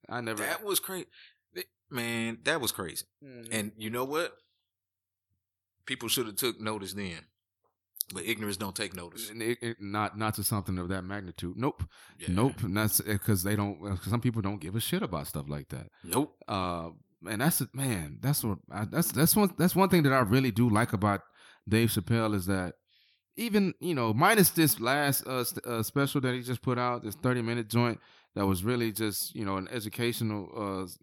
I never. That had. was crazy, man. That was crazy. Mm. And you know what? People should have took notice then, but ignorance don't take notice. It, it, not, not to something of that magnitude. Nope, yeah. nope. And that's because they don't. Some people don't give a shit about stuff like that. Nope. Uh, and that's a, man. That's what I, that's that's one that's one thing that I really do like about Dave Chappelle is that even you know minus this last uh, uh special that he just put out this 30 minute joint that was really just you know an educational uh,